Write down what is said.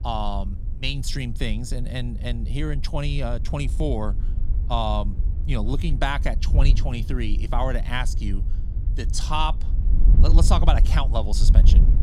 um mainstream things and and and here in 2024 20, uh, um you know looking back at 2023 if i were to ask you the top let's talk about account level suspension